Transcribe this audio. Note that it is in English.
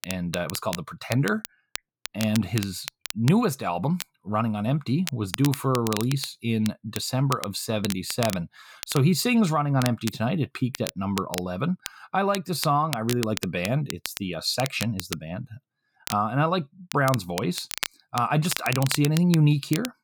and uh, it was called The Pretender. And his newest album, Running on Empty was due for a release in December of 77. So he sings Running on Empty tonight. It peaked at number 11. I like the song. I really like the band. It's the uh, section is the band. Uh, and I like Brown's voice. Uh, I just, I don't see anything unique here.